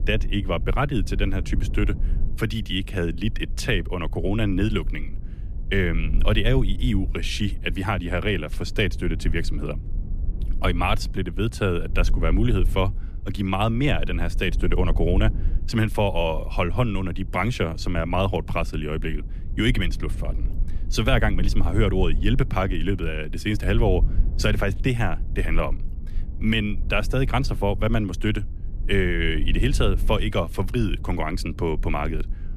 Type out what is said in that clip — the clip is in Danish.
DAT ikke var berettiget til den her type støtte, fordi de ikke havde lidt et tab under coronanedlukningen. Øhm, og det er jo i EU-regi, at vi har de her regler for statsstøtte til virksomheder. Og i marts blev det vedtaget, at der skulle være mulighed for og give meget mere af den her statsstøtte under corona, simpelthen for at holde hånden under de brancher, som er meget hårdt presset i øjeblikket. Jo ikke mindst luftfarten. Så hver gang man ligesom har hørt ordet hjælpepakke i løbet af det seneste halve år, så er det faktisk det her, det handler om. Men der er stadig grænser for, hvad man må støtte øh, i det hele taget, for ikke at forvride konkurrencen på, på, markedet.